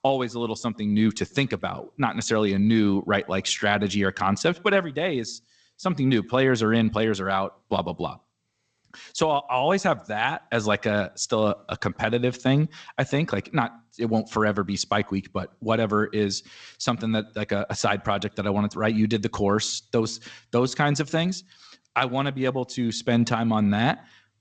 always a little something new to think about, not necessarily a new right like strategy or concept, but every day is, something new players are in players are out blah blah blah so i will always have that as like a still a, a competitive thing i think like not it won't forever be spike week but whatever is something that like a, a side project that i wanted to write you did the course those those kinds of things i want to be able to spend time on that